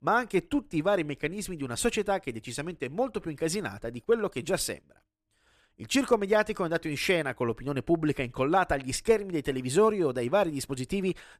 ma anche tutti i vari meccanismi di una società che è decisamente molto più incasinata di quello che già sembra. Il circo mediatico è andato in scena con l'opinione pubblica incollata agli schermi dei televisori o dai vari dispositivi